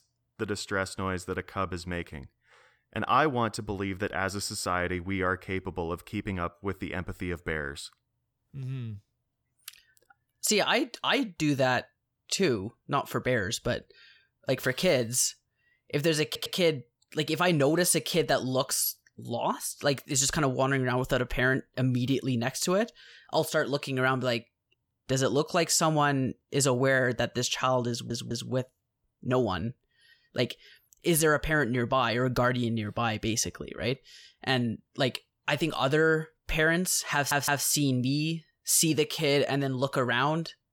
the distress noise that a cub is making and i want to believe that as a society we are capable of keeping up with the empathy of bears. mm-hmm. See, I I do that too, not for bears, but like for kids. If there's a kid like if I notice a kid that looks lost, like is just kind of wandering around without a parent immediately next to it, I'll start looking around like, does it look like someone is aware that this child is with no one? Like, is there a parent nearby or a guardian nearby, basically, right? And like I think other parents have seen me see the kid and then look around.